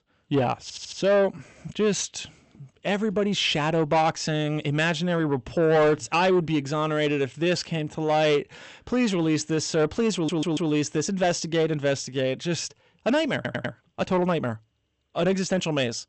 Yeah, so just. Everybody's shadow boxing, imaginary reports. I would be exonerated if this came to light. Please release this, sir. Please release this. Investigate, investigate. Just a nightmare, a total nightmare, an existential maze.